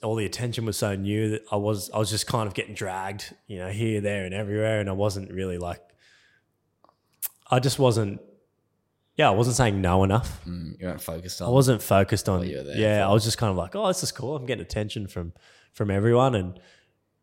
all the attention was so new that I was I was just kind of getting dragged you know here there and everywhere and I wasn't really like I just wasn't yeah I wasn't saying no enough mm, you weren't focused on I wasn't focused on while you were there yeah for. I was just kind of like oh this is cool I'm getting attention from from everyone and